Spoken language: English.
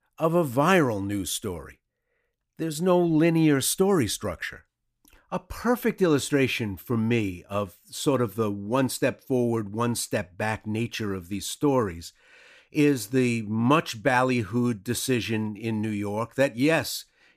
of a viral news story. There's no linear story structure. A perfect illustration for me of sort of the one step forward, one step back nature of these stories is the much ballyhooed decision in New York that, yes,